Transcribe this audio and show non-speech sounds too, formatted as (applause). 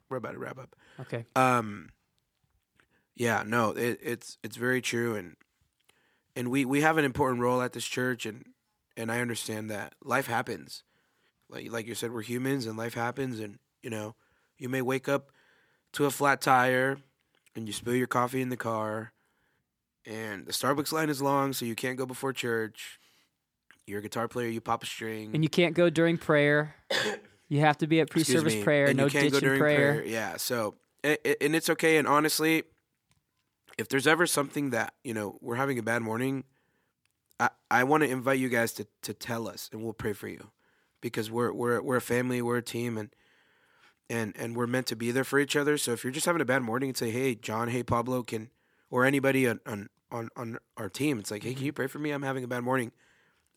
We're about to wrap up. Okay. Um. Yeah. No. It. It's. It's very true. And. And we, we have an important role at this church, and and I understand that life happens. Like like you said, we're humans, and life happens, and you know, you may wake up to a flat tire, and you spill your coffee in the car, and the Starbucks line is long, so you can't go before church. You're a guitar player. You pop a string, and you can't go during prayer. (coughs) you have to be at pre-service prayer. And no, you can during prayer. prayer. Yeah. So, and, and it's okay. And honestly, if there's ever something that you know we're having a bad morning, I I want to invite you guys to to tell us, and we'll pray for you, because we're we're we're a family. We're a team, and and and we're meant to be there for each other. So if you're just having a bad morning, and say, hey, John, hey, Pablo, can or anybody on on on our team, it's like, mm-hmm. hey, can you pray for me? I'm having a bad morning